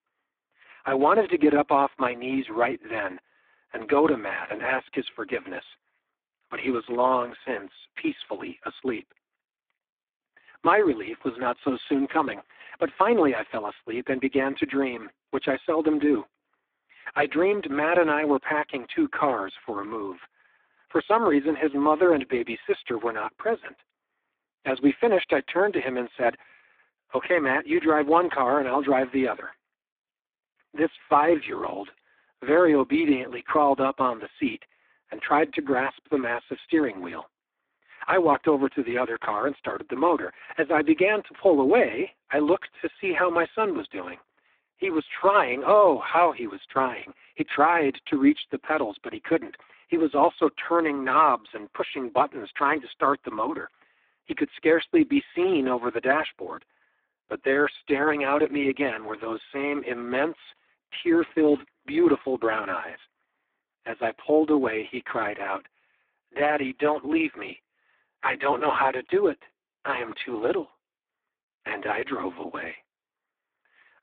I wanted to get up off my knees right then, and go to Matt and ask his forgiveness. But he was long since peacefully asleep. My relief was not so soon coming, but finally I fell asleep and began to dream, which I seldom do. I dreamed Matt and I were packing two cars for a move. For some reason, his mother and baby sister were not present. As we finished, I turned to him and said, Okay, Matt, you drive one car and I'll drive the other. This five year old very obediently crawled up on the seat and tried to grasp the massive steering wheel i walked over to the other car and started the motor as i began to pull away i looked to see how my son was doing he was trying oh how he was trying he tried to reach the pedals but he couldn't he was also turning knobs and pushing buttons trying to start the motor he could scarcely be seen over the dashboard but there staring out at me again were those same immense Tear filled, beautiful brown eyes. As I pulled away, he cried out, Daddy, don't leave me. I don't know how to do it. I am too little. And I drove away.